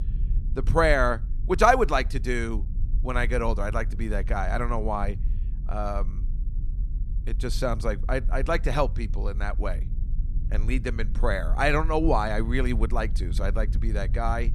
the prayer, which I would like to do when I get older. I'd like to be that guy. I don't know why. Um, it just sounds like I'd, I'd like to help people in that way and lead them in prayer. I don't know why. I really would like to. So I'd like to be that guy